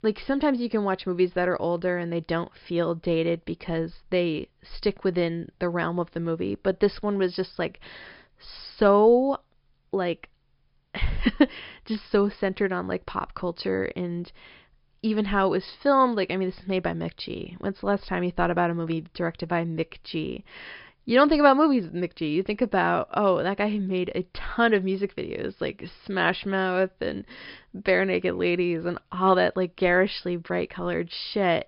like, sometimes you can watch movies that are older and they don't feel dated because they stick within the realm of the movie. But this one was just like so, like, just so centered on like pop culture and even how it was filmed. Like, I mean, this is made by Mick G. When's the last time you thought about a movie directed by Mick G? You don't think about movies with mcgee you think about, oh, that guy who made a ton of music videos, like Smash Mouth and Bare Naked Ladies and all that, like, garishly bright colored shit,